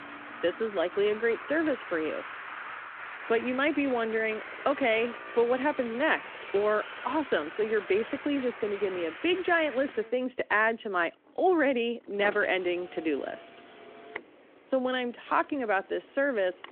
this is likely a great service for you. But you might be wondering, okay, but what happens next? Or awesome, so you're basically just gonna give me a big giant list of things to add to my already never ending to do list. So when I'm talking about this service,